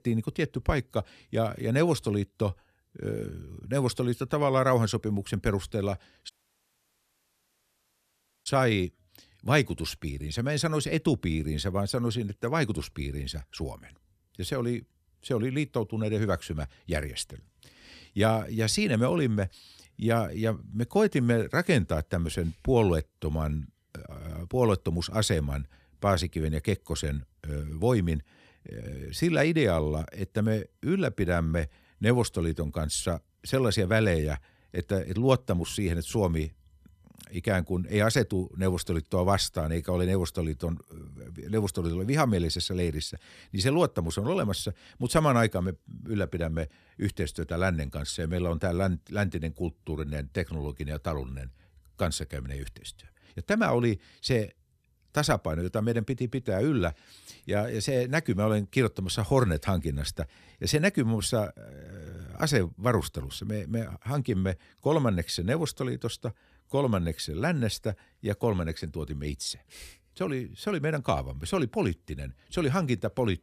niin tietty paikka, ja, ja neuvostoliitto, neuvostoliitto tavallaan rauhansopimuksen perusteella sai vaikutuspiirinsä. Mä en sanoisi etupiirinsä, vaan sanoisin, että vaikutuspiiriinsä Suomen. Ja se oli... Se oli liittoutuneiden hyväksymä järjestelmä. Ja, ja siinä me olimme, ja, ja me koetimme rakentaa tämmöisen puolueettoman, puolueettomuusaseman Paasikiven ja Kekkosen voimin sillä idealla, että me ylläpidämme Neuvostoliiton kanssa sellaisia välejä, että, että luottamus siihen, että Suomi ikään kuin ei asetu Neuvostoliittoa vastaan, eikä ole Neuvostoliiton, neuvostoliiton vihamielisessä leirissä, niin se luottamus on olemassa, mutta samaan aikaan me ylläpidämme yhteistyötä lännen kanssa ja meillä on tämä läntinen kulttuurinen, teknologinen ja taloudellinen kanssakäyminen yhteistyö. Ja tämä oli se tasapaino, jota meidän piti pitää yllä. Ja, ja se näkyy, mä olen kirjoittamassa Hornet-hankinnasta, ja se näkyy muun muassa asevarustelussa. Me, me hankimme kolmanneksen Neuvostoliitosta, Kolmanneksen lännestä ja kolmanneksen tuotimme itse. Se oli, se oli meidän kaavamme. Se oli poliittinen. Se oli